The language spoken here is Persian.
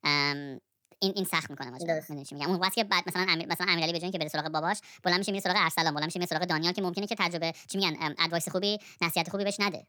این این سخت میکنه ماجرا میدونی میگم اون واسه که بعد مثلا امیر مثلا به که بره سراغ باباش بولا میشه میره سراغ ارسلان بلند میشه میره سراغ دانیال که ممکنه که تجربه چی میگن ادوایس خوبی نصیحت خوبی بهش نده